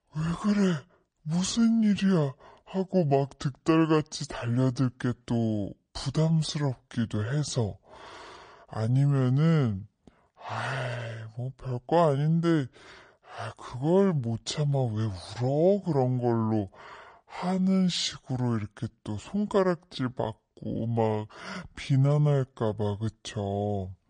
그래? 무슨 일이야 하고 막 득달같이 달려들게 또 부담스럽기도 해서 아니면은 아, 뭐 별거 아닌데 아, 그걸 못 참아. 왜 울어? 그런 걸로 하는 식으로 이렇게 또 손가락질 받고 막 비난할까 봐 그렇죠.